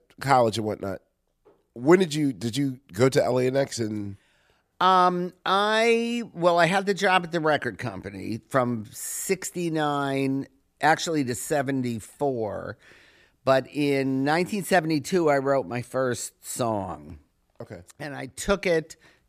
college and whatnot, when did you did you go to LAX and um I well I had the job at the record company from 69 actually to 74 but in 1972 I wrote my first song okay and I took it